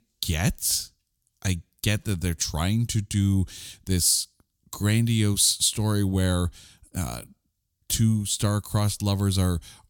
get Get that they're trying to do this grandiose story where uh, two star-crossed lovers are